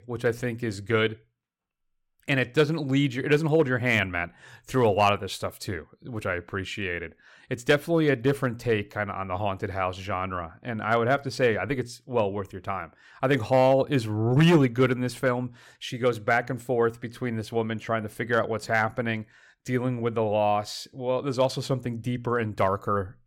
which i think is good and it doesn't lead you it doesn't hold your hand matt through a lot of this stuff too which i appreciated it's definitely a different take kind of on the haunted house genre and i would have to say i think it's well worth your time i think hall is really good in this film she goes back and forth between this woman trying to figure out what's happening Dealing with the loss. Well, there's also something deeper and darker